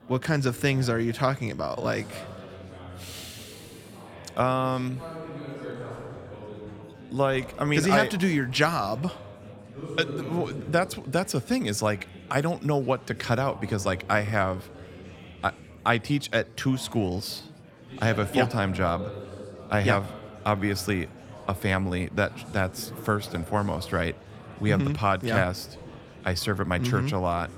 what kinds of things are you talking about like um like i mean does he have to do your job that's that's the thing is like i don't know what to cut out because like i have i i teach at two schools i have a full-time yeah. job i yeah. have obviously a family that that's first and foremost right we mm-hmm. have the podcast yeah. i serve at my mm-hmm. church a lot